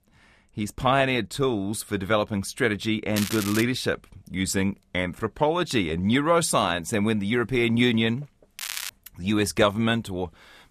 He's pioneered tools for developing strategy and good leadership using anthropology and neuroscience. And when the European Union, the US government, or